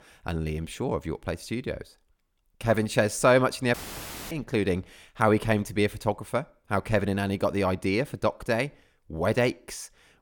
and Liam Shaw of York Place Studios. Kevin shares so much in the episode including how he came to be a photographer, how Kevin and Annie got the idea for Doc Day, wed aches.